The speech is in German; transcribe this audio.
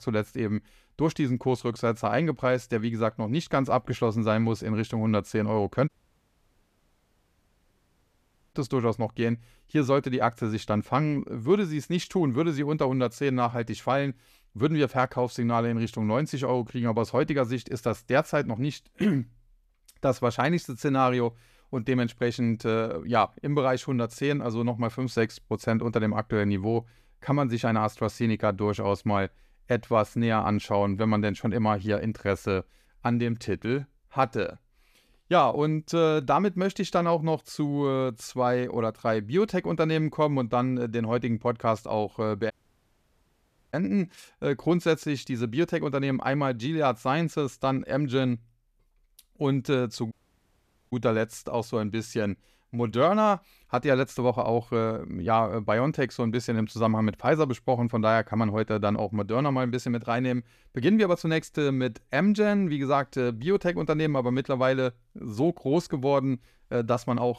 zuletzt eben durch diesen Kursrücksetzer eingepreist, der wie gesagt noch nicht ganz abgeschlossen sein muss. In Richtung 110 Euro könnte es durchaus noch gehen. Hier sollte die Aktie sich dann fangen. Würde sie es nicht tun, würde sie unter 110 nachhaltig fallen. Würden wir Verkaufssignale in Richtung 90 Euro kriegen, aber aus heutiger Sicht ist das derzeit noch nicht das wahrscheinlichste Szenario und dementsprechend äh, ja, im Bereich 110, also nochmal 5, 6 Prozent unter dem aktuellen Niveau, kann man sich eine AstraZeneca durchaus mal etwas näher anschauen, wenn man denn schon immer hier Interesse an dem Titel hatte. Ja, und äh, damit möchte ich dann auch noch zu äh, zwei oder drei Biotech-Unternehmen kommen und dann äh, den heutigen Podcast auch äh, beenden. Äh, grundsätzlich diese Biotech-Unternehmen: einmal Gilead Sciences, dann Amgen und äh, zu guter Letzt auch so ein bisschen. Moderna hat ja letzte Woche auch äh, ja, BioNTech so ein bisschen im Zusammenhang mit Pfizer besprochen. Von daher kann man heute dann auch Moderna mal ein bisschen mit reinnehmen. Beginnen wir aber zunächst äh, mit Amgen. Wie gesagt, äh, Biotech-Unternehmen, aber mittlerweile so groß geworden, äh, dass man